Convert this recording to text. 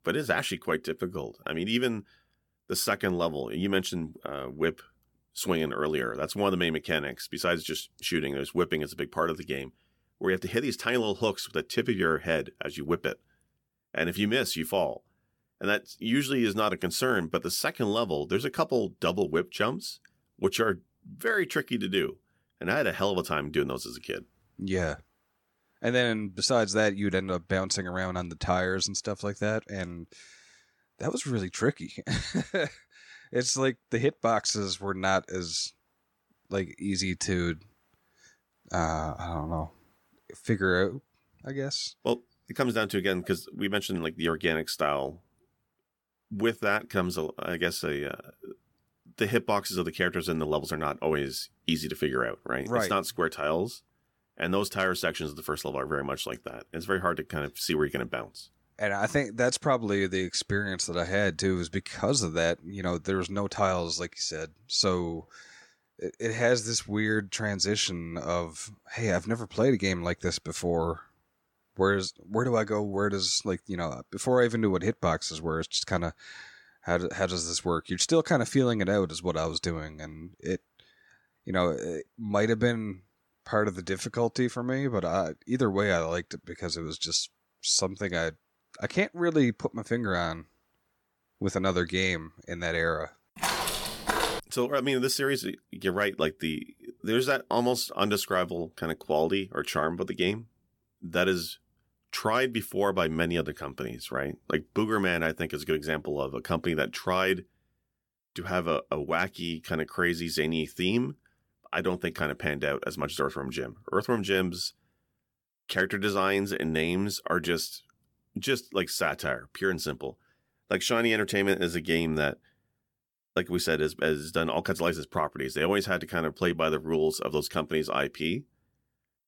but it's actually quite difficult. I mean, even the second level, you mentioned uh, whip swinging earlier. That's one of the main mechanics besides just shooting. There's whipping is a big part of the game where you have to hit these tiny little hooks with the tip of your head as you whip it. And if you miss, you fall. And that usually is not a concern. But the second level, there's a couple double whip jumps, which are very tricky to do and i had a hell of a time doing those as a kid yeah and then besides that you'd end up bouncing around on the tires and stuff like that and that was really tricky it's like the hitboxes were not as like easy to uh i don't know figure out i guess well it comes down to again because we mentioned like the organic style with that comes i guess a uh, the hitboxes of the characters and the levels are not always easy to figure out, right? right? It's not square tiles. And those tire sections of the first level are very much like that. It's very hard to kind of see where you're going to bounce. And I think that's probably the experience that I had too, is because of that, you know, there's no tiles, like you said. So it has this weird transition of, hey, I've never played a game like this before. Where's Where do I go? Where does, like, you know, before I even knew what hitboxes were, it's just kind of. How, how does this work? You're still kind of feeling it out, is what I was doing, and it, you know, it might have been part of the difficulty for me. But I, either way, I liked it because it was just something I, I can't really put my finger on with another game in that era. So I mean, this series, you're right. Like the there's that almost undescribable kind of quality or charm of the game that is. Tried before by many other companies, right? Like Boogerman, I think is a good example of a company that tried to have a, a wacky, kind of crazy, zany theme. I don't think kind of panned out as much as Earthworm Jim. Earthworm Jim's character designs and names are just, just like satire, pure and simple. Like Shiny Entertainment is a game that, like we said, has, has done all kinds of license properties. They always had to kind of play by the rules of those companies' IP.